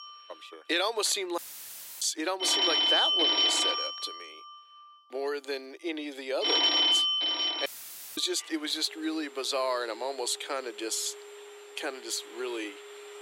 I'm sure it almost seemed like was it almost seemed like that one was set up to me more than any of the other ones and was just it was just really bizarre and I'm almost kind of just kind of just really